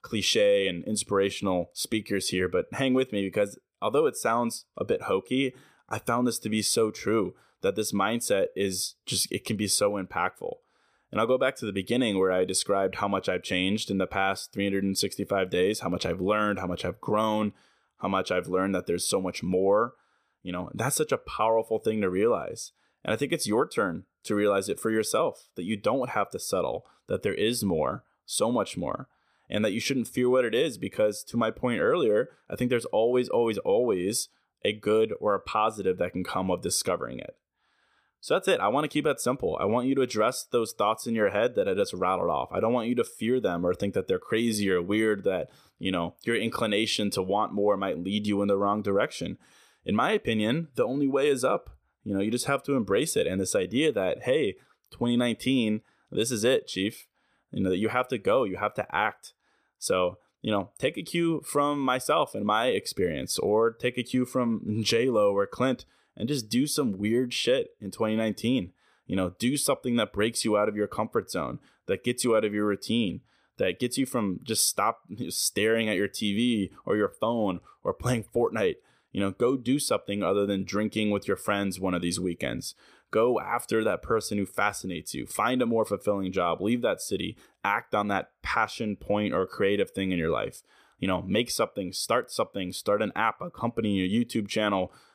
cliche and inspirational speakers here, but hang with me because although it sounds a bit hokey, I found this to be so true. That this mindset is just, it can be so impactful. And I'll go back to the beginning where I described how much I've changed in the past 365 days, how much I've learned, how much I've grown, how much I've learned that there's so much more. You know, that's such a powerful thing to realize. And I think it's your turn to realize it for yourself that you don't have to settle, that there is more, so much more, and that you shouldn't fear what it is. Because to my point earlier, I think there's always, always, always a good or a positive that can come of discovering it. So that's it. I want to keep that simple. I want you to address those thoughts in your head that I just rattled off. I don't want you to fear them or think that they're crazy or weird. That you know your inclination to want more might lead you in the wrong direction. In my opinion, the only way is up. You know, you just have to embrace it and this idea that hey, 2019, this is it, Chief. You know that you have to go. You have to act. So you know, take a cue from myself and my experience, or take a cue from J Lo or Clint and just do some weird shit in 2019 you know do something that breaks you out of your comfort zone that gets you out of your routine that gets you from just stop staring at your tv or your phone or playing fortnite you know go do something other than drinking with your friends one of these weekends go after that person who fascinates you find a more fulfilling job leave that city act on that passion point or creative thing in your life you know make something start something start an app a company a youtube channel